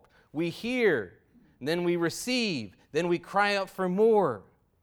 we hear then we receive then we cry out for more